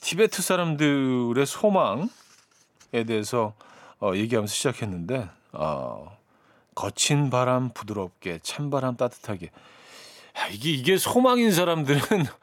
티베트 사람들의 소망에 대해서 얘기하면서 시작했는데 어, 거친 바람 부드럽게 찬 바람 따뜻하게 게이 이게, 이게 소망인 사람들은